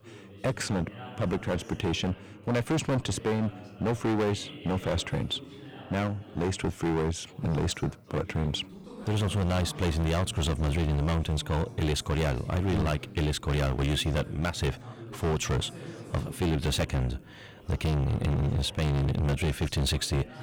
excellent public transportation. When I first went to Spain, no freeways, no fast trains. Now, laced with freeways and laced with bullet trains. There is also a nice place in the outskirts of Madrid in the mountains called El Escorial. I really mm-hmm. like El Escorial, where you see that massive fortress of Philip II, the king in, in Spain in, in Madrid, 1560.